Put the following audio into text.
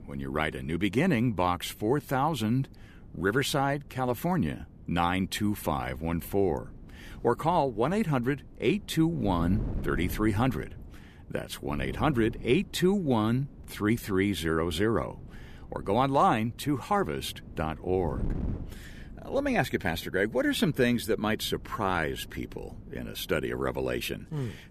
when you write a new beginning, box 4000. Riverside, California 92514 or call 1-800-821-3300. That's 1-800-821-3300 or go online to harvest.org. Let me ask you Pastor Greg, what are some things that might surprise people in a study of revelation?